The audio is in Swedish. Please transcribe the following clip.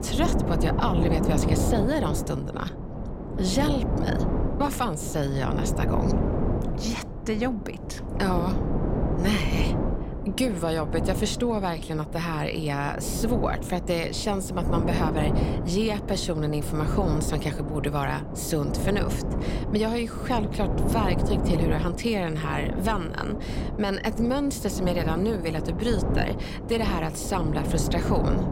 trött på att jag aldrig vet vad jag ska säga i de stunderna. Hjälp mig. Vad fan säger jag nästa gång? Jättejobbigt. Ja. Nej. Gud vad jobbigt, jag förstår verkligen att det här är svårt för att det känns som att man behöver ge personen information som kanske borde vara sunt förnuft. Men jag har ju självklart verktyg till hur jag hanterar den här vännen. Men ett mönster som jag redan nu vill att du bryter, det är det här att samla frustration.